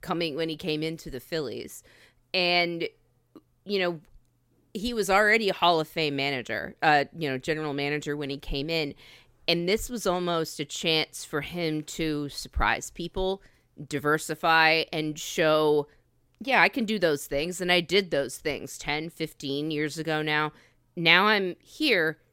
coming when he came into the Phillies. And, you know, he was already a Hall of Fame manager, uh, you know, general manager when he came in. And this was almost a chance for him to surprise people, diversify, and show, yeah, I can do those things. And I did those things 10, 15 years ago now. Now I'm here